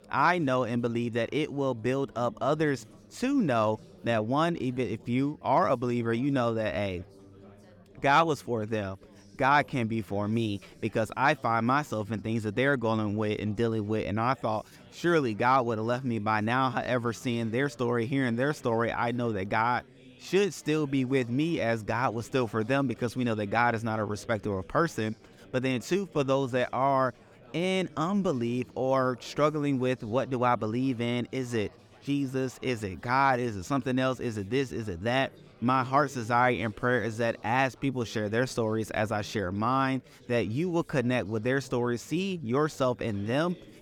I know and believe that it will build up others to know that one even if you are a believer, you know that a, God was for them, God can be for me because I find myself in things that they're going with and dealing with. And I thought, surely God would have left me by now. However, seeing their story, hearing their story, I know that God should still be with me as God was still for them because we know that God is not a respectable person. But then, too, for those that are in unbelief or struggling with what do I believe in? Is it Jesus? Is it God? Is it something else? Is it this? Is it that? my heart's desire and prayer is that as people share their stories as i share mine that you will connect with their stories see yourself in them